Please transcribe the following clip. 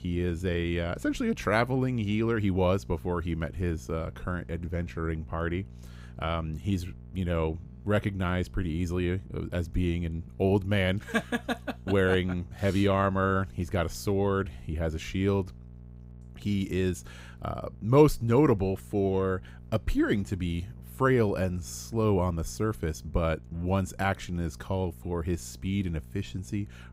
He is a uh, essentially a traveling healer. He was before he met his uh, current adventuring party. Um, he's you know recognized pretty easily as being an old man wearing heavy armor. He's got a sword. He has a shield. He is uh, most notable for appearing to be. Frail and slow on the surface, but once action is called for, his speed and efficiency